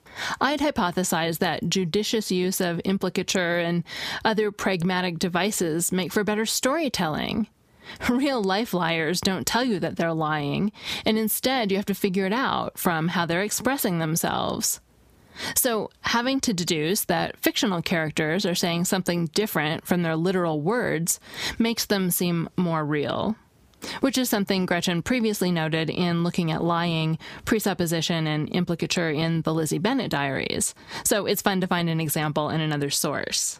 I'd hypothesize that judicious use of implicature and other pragmatic devices make for better storytelling. Real-life liars don't tell you that they're lying, and instead you have to figure it out from how they're expressing themselves. So, having to deduce that fictional characters are saying something different from their literal words makes them seem more real. Which is something Gretchen previously noted in looking at lying, presupposition, and implicature in the Lizzie Bennett diaries, so it's fun to find an example in another source.